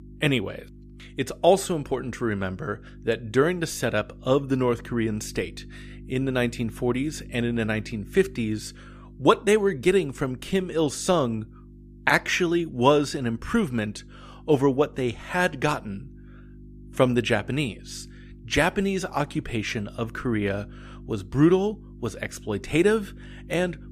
anyway, it's also important to remember that during the setup of the North Korean state in the 1940s and in the 1950s, what they were getting from Kim Il sung actually was an improvement over what they had gotten from the Japanese. Japanese occupation of Korea was brutal, was exploitative, and